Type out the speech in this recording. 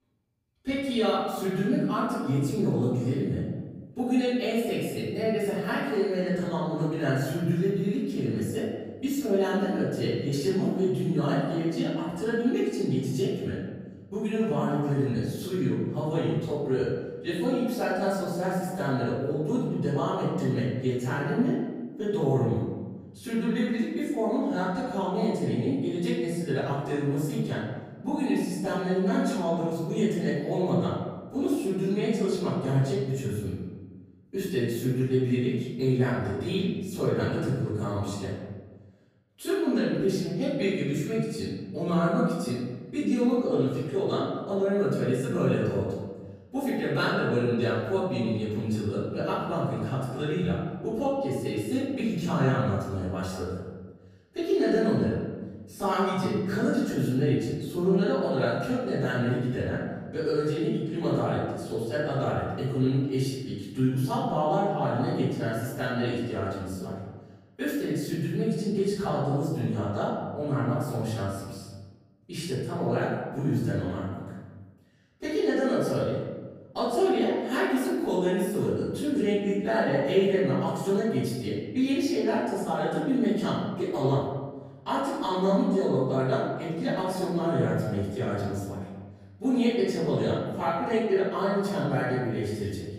Peki ya sürdürmek artık yetmiyor olabilir mi? Bugünün en seksi, neredeyse her kelimeyle tamamlanabilen sürdürülebilirlik kelimesi bir söylemden öte yaşamı ve dünyayı geleceğe aktarabilmek için yetecek mi? Bugünün varlıklarını, suyu, havayı, toprağı, refahı yükselten sosyal sistemleri olduğu gibi devam ettirmek yeterli mi ve doğru mu? Sürdürülebilirlik bir formun hayatta kalma yeteneğini gelecek nesillere aktarılması iken, bugünün sistemlerinden çaldığımız bu yetenek olmadan bunu sürdürmeye çalışmak gerçek bir çözüm mü? Üstelik sürdürülebilirlik eylemde değil, söylemde takılı kalmışken. Tüm bunların peşine hep birlikte düşmek için, onarmak için bir diyalog alanı fikri olan Onarım Atölyesi böyle doğdu. Bu fikre ben de varım diyen Podbean'in yapımcılığı ve Akbank'ın katkılarıyla bu podcast serisi bir hikaye anlatmaya başladı. Peki neden onarım? Sahici, kalıcı çözümler için sorunları onaran kök nedenleri gideren ve önceliğini iklim adaleti, sosyal adalet, ekonomik eşitlik, duygusal bağlar haline getiren sistemlere ihtiyacımız var. Üstelik sürdürmek için geç kaldığımız dünyada onarmak son şansımız. İşte tam olarak bu yüzden onarmak. Peki neden atölye? Atölye herkesin kollarını sıvadığı, tüm renkliliklerle eyleme, aksiyona geçtiği ve yeni şeyler tasarladığı bir mekan, bir alan. Artık anlamlı diyaloglardan etkili aksiyonlar yaratmaya ihtiyacımız var. Bu niyetle çabalayan, farklı renkleri aynı çemberde birleştirecek,